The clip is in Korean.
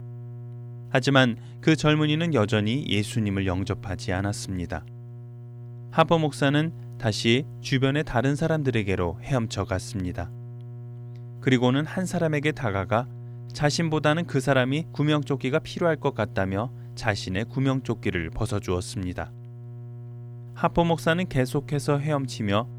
하지만 그 젊은이는 여전히 예수님을 영접하지 않았습니다. 하버목사는 다시 주변의 다른 사람들에게로 헤엄쳐 갔습니다. 그리고는 한 사람에게 다가가 자신보다는 그 사람이 구명조끼가 필요할 것 같다며 자신의 구명조끼를 벗어 주었습니다. 하버목사는 계속해서 헤엄치며